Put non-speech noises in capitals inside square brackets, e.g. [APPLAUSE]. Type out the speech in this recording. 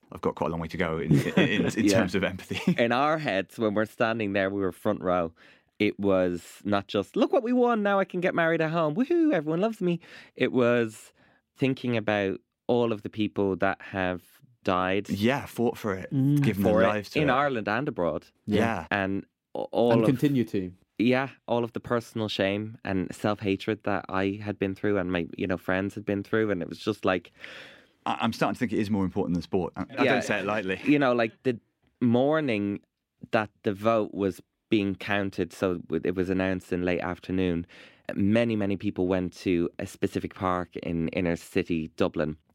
I've got quite a long way to go in, in, [LAUGHS] in, in terms yeah. of empathy. In our heads, when we're standing there, we were front row. It was not just look what we won. Now I can get married at home. Woohoo! Everyone loves me. It was thinking about all of the people that have died. Yeah, fought for it. Mm. given for their it, lives to in it. Ireland and abroad. Yeah, and all and of, continue to. Yeah, all of the personal shame and self hatred that I had been through, and my you know friends had been through, and it was just like I, I'm starting to think it is more important than sport. I, I yeah, don't say it lightly. You know, like the morning that the vote was. Being counted, so it was announced in late afternoon. Many, many people went to a specific park in inner city Dublin,